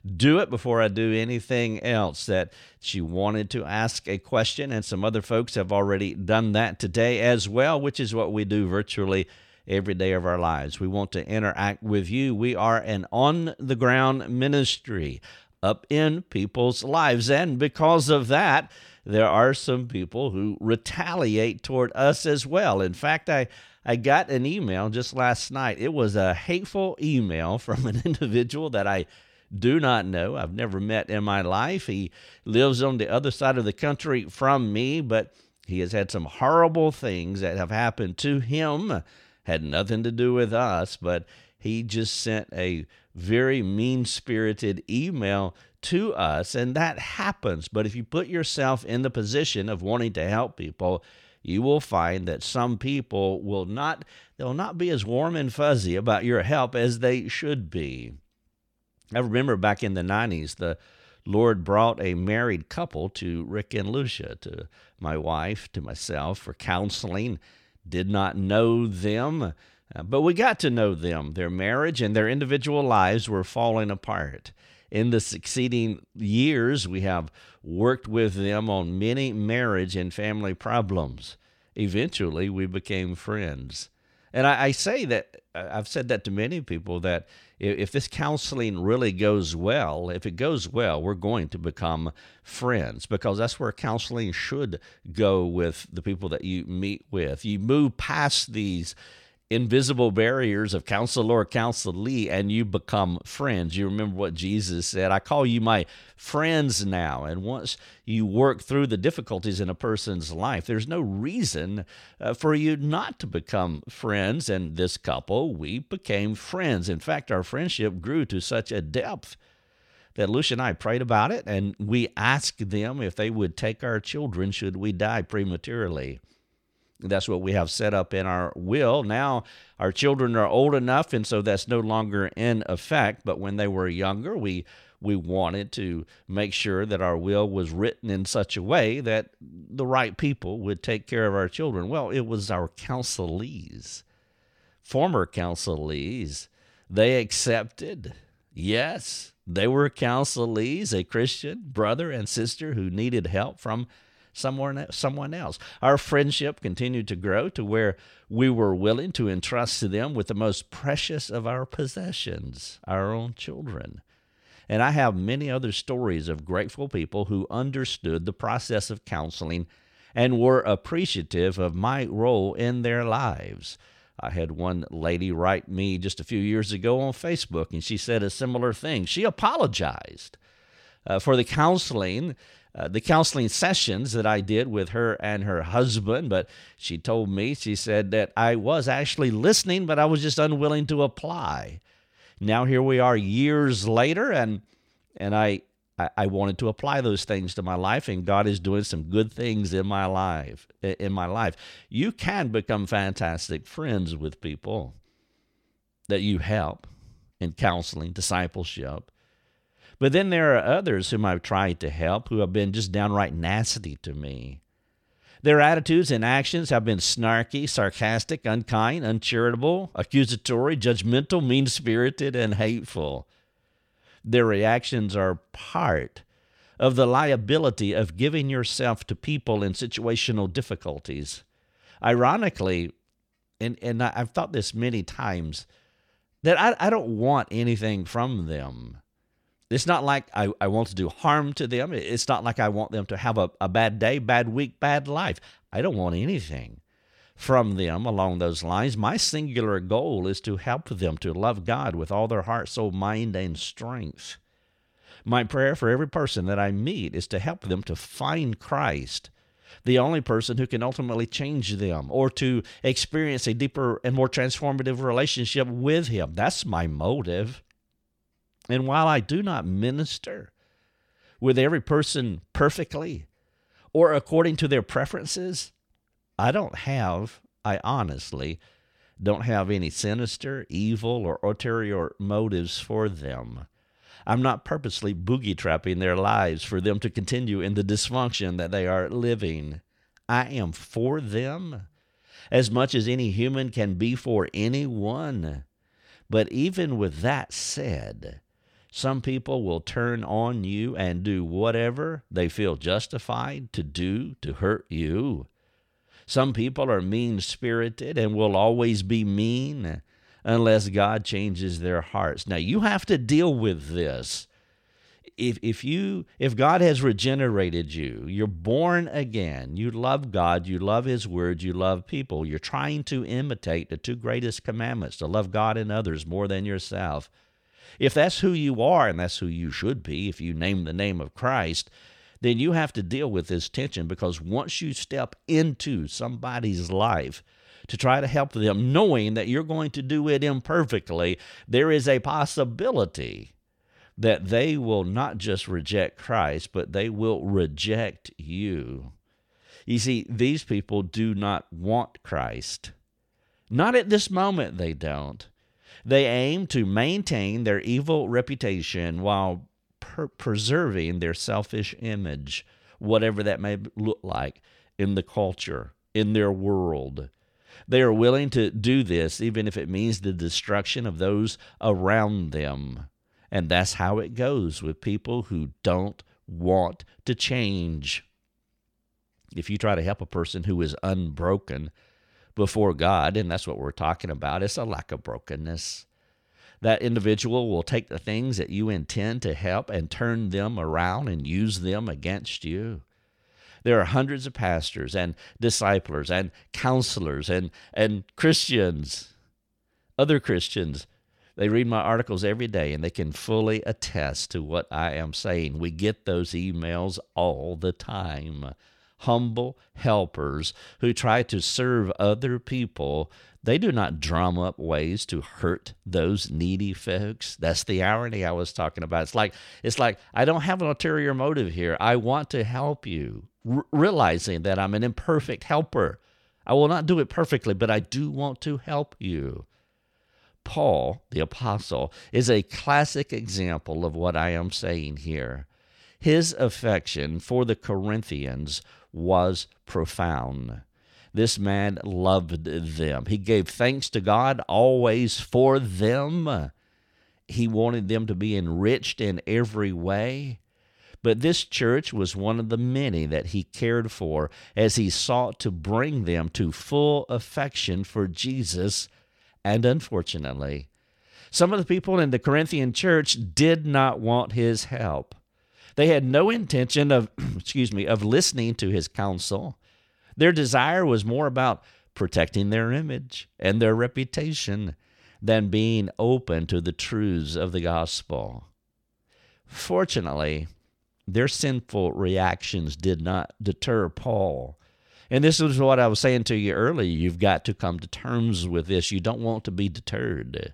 do it before i do anything else that she wanted to ask a question and some other folks have already done that today as well which is what we do virtually every day of our lives we want to interact with you we are an on the ground ministry up in people's lives and because of that there are some people who retaliate toward us as well. In fact, I I got an email just last night. It was a hateful email from an individual that I do not know. I've never met in my life. He lives on the other side of the country from me, but he has had some horrible things that have happened to him had nothing to do with us, but he just sent a very mean-spirited email to us and that happens but if you put yourself in the position of wanting to help people you will find that some people will not they will not be as warm and fuzzy about your help as they should be. I remember back in the 90s the lord brought a married couple to Rick and Lucia to my wife to myself for counseling did not know them but we got to know them. Their marriage and their individual lives were falling apart. In the succeeding years, we have worked with them on many marriage and family problems. Eventually, we became friends. And I say that, I've said that to many people that if this counseling really goes well, if it goes well, we're going to become friends because that's where counseling should go with the people that you meet with. You move past these invisible barriers of counselor counselor Lee and you become friends you remember what Jesus said I call you my friends now and once you work through the difficulties in a person's life there's no reason for you not to become friends and this couple we became friends in fact our friendship grew to such a depth that Lucia and I prayed about it and we asked them if they would take our children should we die prematurely that's what we have set up in our will. Now our children are old enough and so that's no longer in effect. But when they were younger, we we wanted to make sure that our will was written in such a way that the right people would take care of our children. Well, it was our counselees, former counselees. They accepted. Yes, they were counselees, a Christian brother and sister who needed help from. Somewhere, someone else. Our friendship continued to grow to where we were willing to entrust to them with the most precious of our possessions, our own children. And I have many other stories of grateful people who understood the process of counseling and were appreciative of my role in their lives. I had one lady write me just a few years ago on Facebook, and she said a similar thing. She apologized uh, for the counseling. Uh, the counseling sessions that i did with her and her husband but she told me she said that i was actually listening but i was just unwilling to apply now here we are years later and and i i wanted to apply those things to my life and god is doing some good things in my life in my life you can become fantastic friends with people that you help in counseling discipleship. But then there are others whom I've tried to help who have been just downright nasty to me. Their attitudes and actions have been snarky, sarcastic, unkind, uncharitable, accusatory, judgmental, mean spirited, and hateful. Their reactions are part of the liability of giving yourself to people in situational difficulties. Ironically, and, and I've thought this many times, that I, I don't want anything from them. It's not like I, I want to do harm to them. It's not like I want them to have a, a bad day, bad week, bad life. I don't want anything from them along those lines. My singular goal is to help them to love God with all their heart, soul, mind, and strength. My prayer for every person that I meet is to help them to find Christ, the only person who can ultimately change them, or to experience a deeper and more transformative relationship with Him. That's my motive. And while I do not minister with every person perfectly or according to their preferences, I don't have, I honestly don't have any sinister, evil, or ulterior motives for them. I'm not purposely boogie trapping their lives for them to continue in the dysfunction that they are living. I am for them as much as any human can be for anyone. But even with that said, some people will turn on you and do whatever they feel justified to do to hurt you. Some people are mean spirited and will always be mean unless God changes their hearts. Now, you have to deal with this. If, if, you, if God has regenerated you, you're born again, you love God, you love His Word, you love people, you're trying to imitate the two greatest commandments to love God and others more than yourself. If that's who you are, and that's who you should be if you name the name of Christ, then you have to deal with this tension because once you step into somebody's life to try to help them, knowing that you're going to do it imperfectly, there is a possibility that they will not just reject Christ, but they will reject you. You see, these people do not want Christ. Not at this moment, they don't. They aim to maintain their evil reputation while per- preserving their selfish image, whatever that may look like in the culture, in their world. They are willing to do this even if it means the destruction of those around them. And that's how it goes with people who don't want to change. If you try to help a person who is unbroken, before God, and that's what we're talking about, it's a lack of brokenness. That individual will take the things that you intend to help and turn them around and use them against you. There are hundreds of pastors, and disciples, and counselors, and, and Christians, other Christians. They read my articles every day and they can fully attest to what I am saying. We get those emails all the time humble helpers who try to serve other people they do not drum up ways to hurt those needy folks that's the irony i was talking about it's like it's like i don't have an ulterior motive here i want to help you R- realizing that i'm an imperfect helper i will not do it perfectly but i do want to help you paul the apostle is a classic example of what i am saying here his affection for the corinthians was profound. This man loved them. He gave thanks to God always for them. He wanted them to be enriched in every way. But this church was one of the many that he cared for as he sought to bring them to full affection for Jesus. And unfortunately, some of the people in the Corinthian church did not want his help. They had no intention of excuse me of listening to his counsel. Their desire was more about protecting their image and their reputation than being open to the truths of the gospel. Fortunately, their sinful reactions did not deter Paul. And this is what I was saying to you earlier. You've got to come to terms with this. You don't want to be deterred.